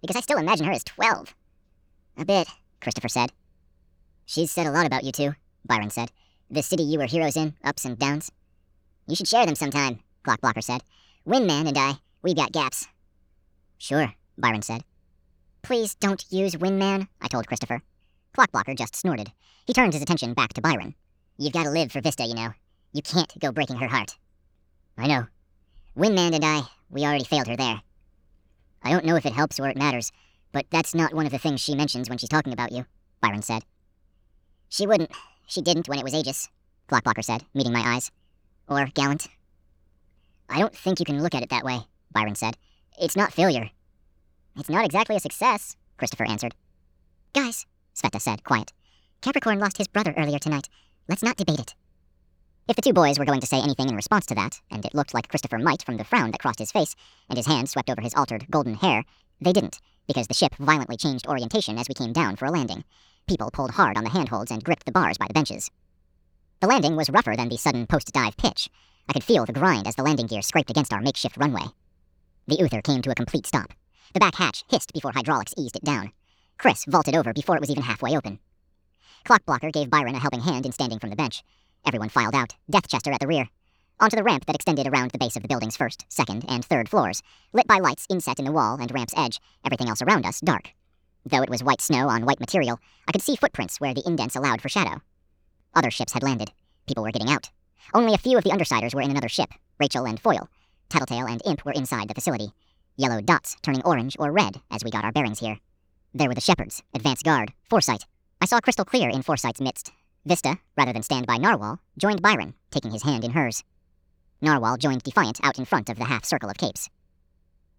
because I still imagine her as twelve. A bit, Christopher said. She's said a lot about you two. Byron said "the city you were heroes in ups and downs you should share them sometime" Clockblocker said "windman and i we've got gaps" "sure" Byron said "please don't use windman" i told christopher Clockblocker just snorted he turned his attention back to byron "you've got to live for vista you know you can't go breaking her heart" I know. Winmand and I we already failed her there. I don't know if it helps or it matters, but that's not one of the things she mentions when she's talking about you, Byron said. She wouldn't. She didn't when it was Aegis, Clockblocker said, meeting my eyes. Or gallant. I don't think you can look at it that way, Byron said. It's not failure. It's not exactly a success, Christopher answered. Guys, Sveta said, quiet. Capricorn lost his brother earlier tonight. Let's not debate it. If the two boys were going to say anything in response to that, and it looked like Christopher might from the frown that crossed his face and his hand swept over his altered, golden hair, they didn't, because the ship violently changed orientation as we came down for a landing. People pulled hard on the handholds and gripped the bars by the benches. The landing was rougher than the sudden post dive pitch. I could feel the grind as the landing gear scraped against our makeshift runway. The Uther came to a complete stop. The back hatch hissed before hydraulics eased it down. Chris vaulted over before it was even halfway open. Clockblocker gave Byron a helping hand in standing from the bench. Everyone filed out, Deathchester at the rear, onto the ramp that extended around the base of the building's first, second, and third floors, lit by lights inset in the wall and ramp's edge, everything else around us dark. Though it was white snow on white material, I could see footprints where the indents allowed for shadow. Other ships had landed. People were getting out. Only a few of the undersiders were in another ship, Rachel and Foyle. Tattletail and Imp were inside the facility, yellow dots turning orange or red as we got our bearings here. There were the Shepherds, Advance Guard, Foresight. I saw crystal clear in Foresight's midst. Vista, rather than stand by Narwhal, joined Byron, taking his hand in hers. Narwhal joined Defiant out in front of the half circle of capes.